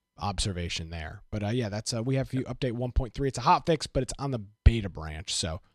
observation there. But uh, yeah, that's uh, we have you yep. update one point three. It's a hot fix, but it's on the beta branch, so